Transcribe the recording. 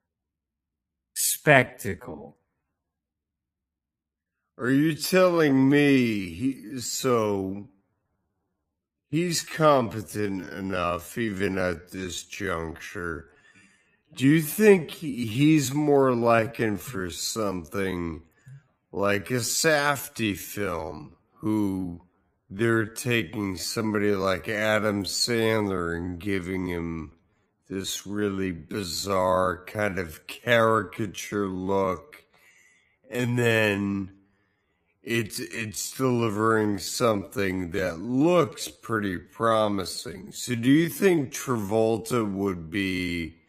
spectacle. Are you telling me? He, so he's competent enough, even at this juncture. Do you think he's more liking for something like a Safety film, who they're taking somebody like Adam Sandler and giving him this really bizarre kind of caricature look and then. It's it's delivering something that looks pretty promising. So do you think Travolta would be